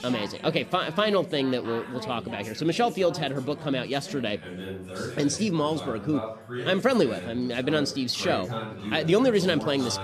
Amazing. OK, fi- final thing that we'll, we'll talk about here. So Michelle Fields had her book come out yesterday, and Steve Malsberg, who I'm friendly with. I'm, I've been on Steve's show. I, the only reason I'm playing this